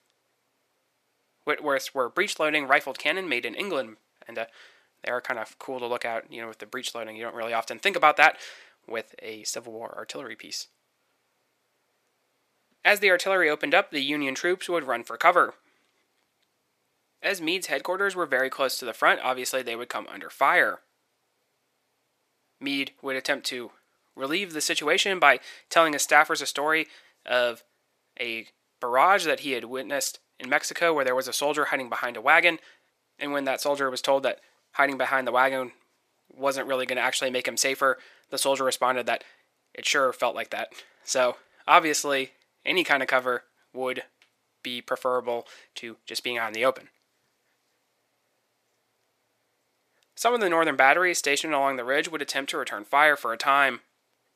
whitworths were breech-loading rifled cannon made in england, and uh, they're kind of cool to look at. you know, with the breech-loading, you don't really often think about that with a civil war artillery piece. As the artillery opened up, the Union troops would run for cover. As Meade's headquarters were very close to the front, obviously they would come under fire. Meade would attempt to relieve the situation by telling his staffers a story of a barrage that he had witnessed in Mexico where there was a soldier hiding behind a wagon. And when that soldier was told that hiding behind the wagon wasn't really going to actually make him safer, the soldier responded that it sure felt like that. So obviously, any kind of cover would be preferable to just being out in the open. Some of the northern batteries stationed along the ridge would attempt to return fire for a time.